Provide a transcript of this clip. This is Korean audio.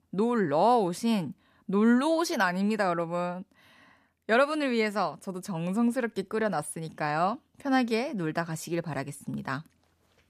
놀러 오신, 놀러 오신 아닙니다, 여러분. 여러분을 위해서 저도 정성스럽게 꾸려놨으니까요. 편하게 놀다 가시길 바라겠습니다.